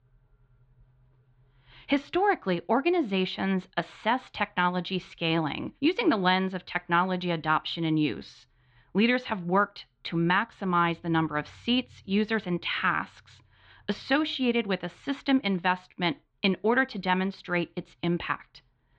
Historically, organizations assess technology scaling using the lens of technology adoption and use. Leaders have worked to maximize the number of seats, users, and tasks associated with a system investment in order to demonstrate its impact.